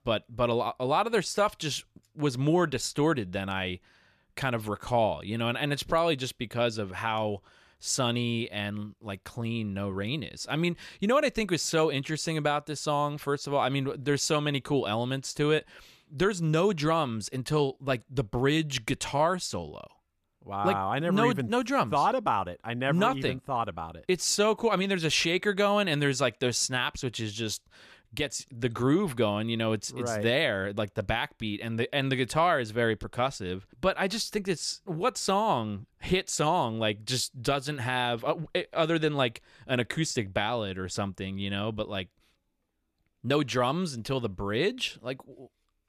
but but a, lo- a lot of their stuff just was more distorted than i kind of recall you know and, and it's probably just because of how sunny and like clean no rain is i mean you know what i think was so interesting about this song first of all i mean there's so many cool elements to it there's no drums until like the bridge guitar solo Wow, like, I never no, even no drums. thought about it. I never Nothing. even thought about it. It's so cool. I mean, there's a shaker going and there's like those snaps which is just gets the groove going, you know, it's right. it's there like the backbeat and the and the guitar is very percussive, but I just think it's what song hit song like just doesn't have other than like an acoustic ballad or something, you know, but like no drums until the bridge? Like